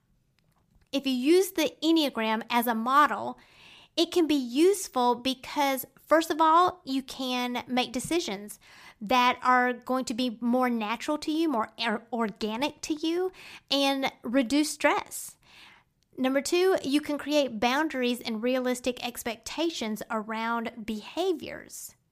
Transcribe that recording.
if you use the Enneagram as a model, it can be useful because, first of all, you can make decisions that are going to be more natural to you, more er- organic to you, and reduce stress. Number two, you can create boundaries and realistic expectations around behaviors,